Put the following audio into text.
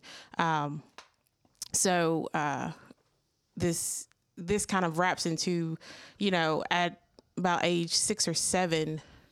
Um, so uh, this this kind of wraps into you know at about age six or seven